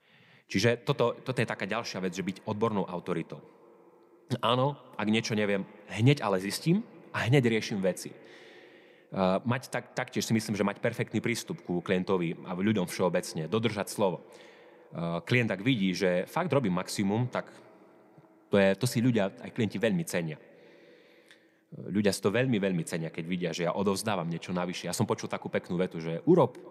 Čiže toto, toto, je taká ďalšia vec, že byť odbornou autoritou. Áno, ak niečo neviem, hneď ale zistím a hneď riešim veci. Mať tak, taktiež si myslím, že mať perfektný prístup ku klientovi a ľuďom všeobecne, dodržať slovo. Klient tak vidí, že fakt robím maximum, tak to, je, to si ľudia, aj klienti veľmi cenia. Ľudia si to veľmi, veľmi cenia, keď vidia, že ja odovzdávam niečo navyše. Ja som počul takú peknú vetu, že, urob,